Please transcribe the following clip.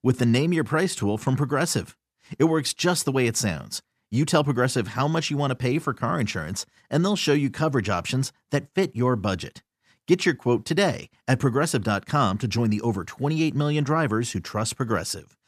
with the Name Your Price tool from Progressive. It works just the way it sounds. You tell Progressive how much you want to pay for car insurance, and they'll show you coverage options that fit your budget. Get your quote today at progressive.com to join the over 28 million drivers who trust Progressive.